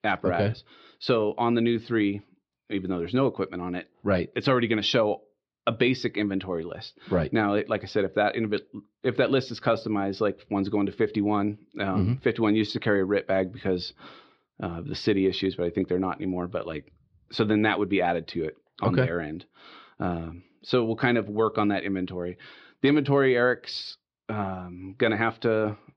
apparatus. Okay. So on the new three, even though there's no equipment on it, right, it's already going to show a basic inventory list right now like i said if that in a bit, if that list is customized like one's going to 51 um, mm-hmm. 51 used to carry a writ bag because of uh, the city issues but i think they're not anymore but like so then that would be added to it on okay. their end um, so we'll kind of work on that inventory the inventory eric's um, gonna have to